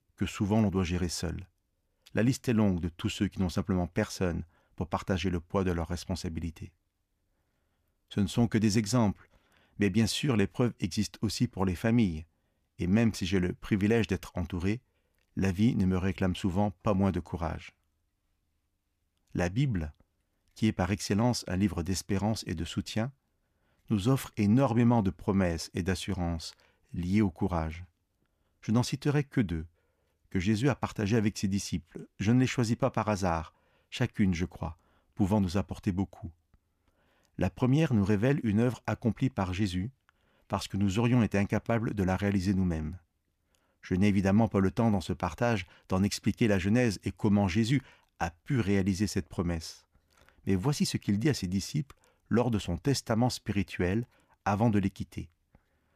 que souvent l'on doit gérer seul. La liste est longue de tous ceux qui n'ont simplement personne pour partager le poids de leurs responsabilités. Ce ne sont que des exemples, mais bien sûr, les preuves existent aussi pour les familles, et même si j'ai le privilège d'être entouré, la vie ne me réclame souvent pas moins de courage. La Bible, qui est par excellence un livre d'espérance et de soutien, nous offre énormément de promesses et d'assurances liées au courage. Je n'en citerai que deux, que Jésus a partagées avec ses disciples. Je ne les choisis pas par hasard, chacune, je crois, pouvant nous apporter beaucoup. La première nous révèle une œuvre accomplie par Jésus, parce que nous aurions été incapables de la réaliser nous-mêmes. Je n'ai évidemment pas le temps dans ce partage d'en expliquer la Genèse et comment Jésus a pu réaliser cette promesse. Mais voici ce qu'il dit à ses disciples lors de son testament spirituel, avant de les quitter.